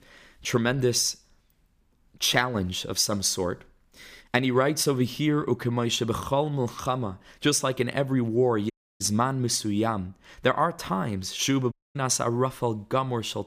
tremendous challenge of some sort. And he writes over here, just like in every war, there are times